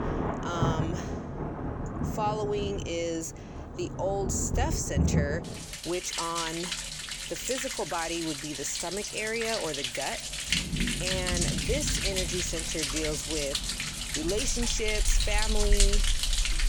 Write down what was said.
Um, following is the old stuff center, which on the physical body would be the stomach area or the gut. And this energy center deals with. Relationships, family,